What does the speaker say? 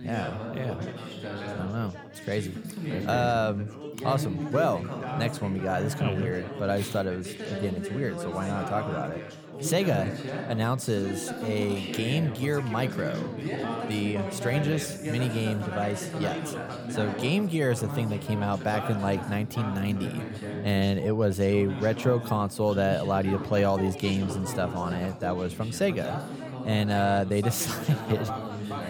yeah, yeah. I don't know. It's crazy. crazy. Um, awesome well next one we got this kind of mm-hmm. weird but i just thought it was again it's weird so why not talk about it sega announces a game gear micro the strangest minigame device yet so game gear is a thing that came out back in like 1990 and it was a retro console that allowed you to play all these games and stuff on it that was from sega and uh, they decided